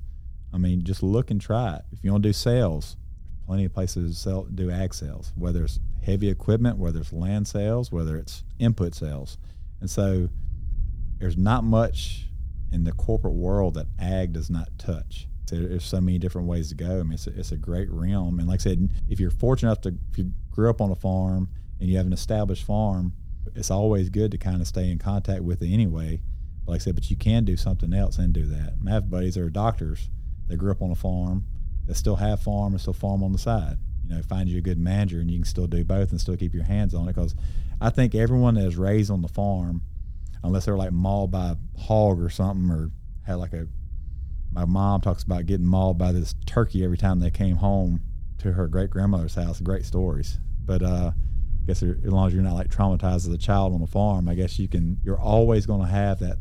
I mean, just look and try it. If you wanna do sales, there's plenty of places to do ag sales, whether it's heavy equipment, whether it's land sales, whether it's input sales. And so there's not much in the corporate world that ag does not touch. So there's so many different ways to go. I mean, it's a, it's a great realm. And like I said, if you're fortunate enough to, if you grew up on a farm, and you have an established farm it's always good to kind of stay in contact with it anyway like i said but you can do something else and do that my buddies are doctors they grew up on a farm they still have farm and still farm on the side you know find you a good manager and you can still do both and still keep your hands on it because i think everyone that is raised on the farm unless they're like mauled by a hog or something or had like a my mom talks about getting mauled by this turkey every time they came home to her great-grandmother's house great stories but uh I guess as long as you're not like traumatized as a child on a farm, I guess you can, you're always going to have that